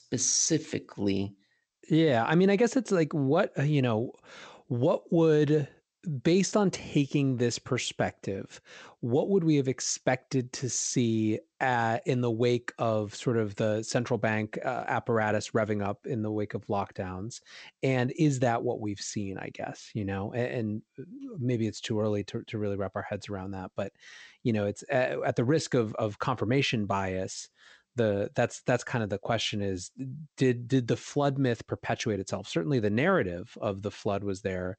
yeah i mean i guess it's like what you know what would Based on taking this perspective, what would we have expected to see at, in the wake of sort of the central bank uh, apparatus revving up in the wake of lockdowns, and is that what we've seen? I guess you know, and, and maybe it's too early to, to really wrap our heads around that, but you know, it's at, at the risk of of confirmation bias the that's that's kind of the question is did did the flood myth perpetuate itself certainly the narrative of the flood was there